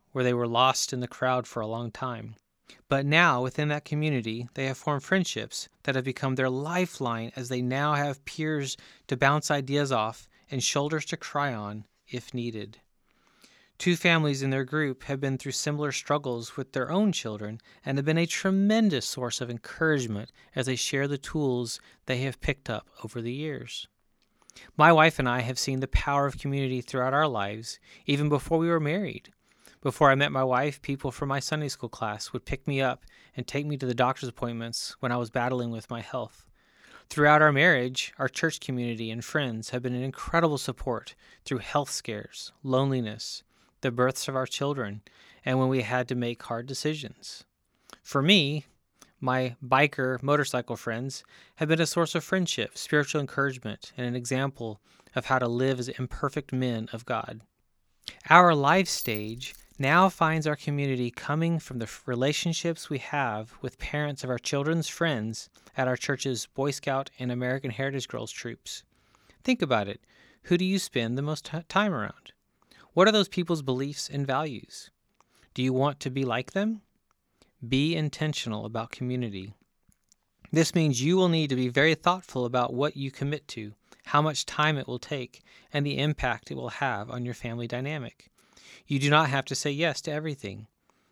where they were lost in the crowd for a long time. But now, within that community, they have formed friendships that have become their lifeline as they now have peers to bounce ideas off and shoulders to cry on if needed. Two families in their group have been through similar struggles with their own children and have been a tremendous source of encouragement as they share the tools they have picked up over the years my wife and i have seen the power of community throughout our lives even before we were married before i met my wife people from my sunday school class would pick me up and take me to the doctor's appointments when i was battling with my health throughout our marriage our church community and friends have been an incredible support through health scares loneliness the births of our children and when we had to make hard decisions for me my biker motorcycle friends have been a source of friendship, spiritual encouragement, and an example of how to live as imperfect men of God. Our life stage now finds our community coming from the relationships we have with parents of our children's friends at our church's Boy Scout and American Heritage Girls troops. Think about it who do you spend the most time around? What are those people's beliefs and values? Do you want to be like them? Be intentional about community. This means you will need to be very thoughtful about what you commit to, how much time it will take, and the impact it will have on your family dynamic. You do not have to say yes to everything.